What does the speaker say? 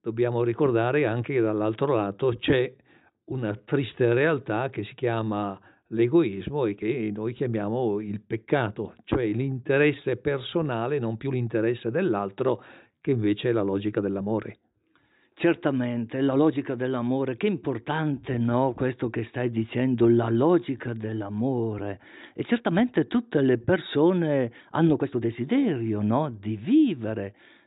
dobbiamo ricordare anche che dall'altro lato c'è una triste realtà che si chiama l'egoismo e che noi chiamiamo il peccato, cioè l'interesse personale, non più l'interesse dell'altro, che invece è la logica dell'amore. Certamente la logica dell'amore, che è importante no? questo che stai dicendo, la logica dell'amore. E certamente tutte le persone hanno questo desiderio no? di vivere